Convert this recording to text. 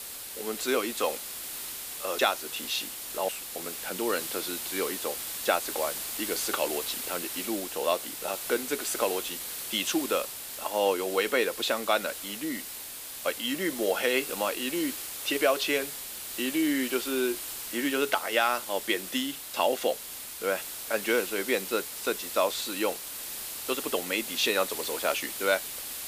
，我们只有一种，呃，价值体系。然后我们很多人都是只有一种价值观，一个思考逻辑，他们就一路走到底。那跟这个思考逻辑抵触的，然后有违背的、不相干的，一律呃一律抹黑什么，一律贴标签。一律就是一律就是打压哦，贬低、嘲讽，对不对？感觉很随便，这这几招适用，都是不懂没底线要怎么走下去，对不对